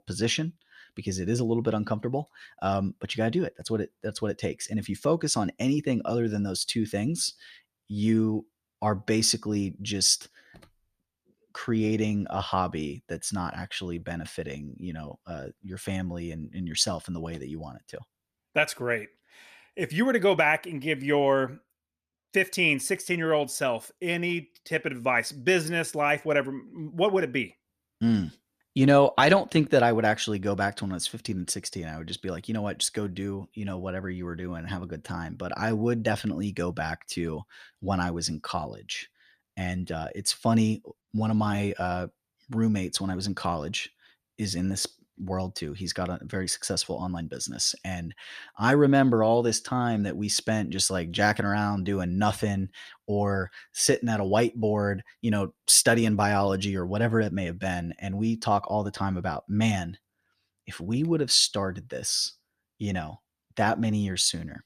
position because it is a little bit uncomfortable um, but you got to do it that's what it that's what it takes and if you focus on anything other than those two things you are basically just creating a hobby that's not actually benefiting you know uh, your family and, and yourself in the way that you want it to that's great if you were to go back and give your 15, 16-year-old self any tip of advice, business, life, whatever, what would it be? Mm. You know, I don't think that I would actually go back to when I was 15 and 16. I would just be like, you know what, just go do, you know, whatever you were doing and have a good time. But I would definitely go back to when I was in college. And uh, it's funny, one of my uh, roommates when I was in college is in this world too. He's got a very successful online business. And I remember all this time that we spent just like jacking around doing nothing or sitting at a whiteboard, you know, studying biology or whatever it may have been. And we talk all the time about, man, if we would have started this, you know, that many years sooner,